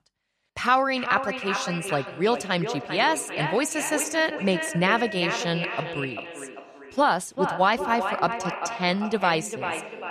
Powering applications like real-time GPS and voice assistant makes navigation a breeze. Plus, with Wi-Fi for up to 10 devices,